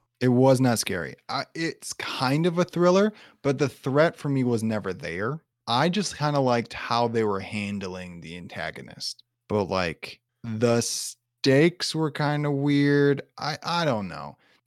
it was not scary. I, it's kind of a thriller, but the threat for me was never there. I just kind of liked how they were handling the antagonist. But like the stakes were kind of weird. I, I don't know.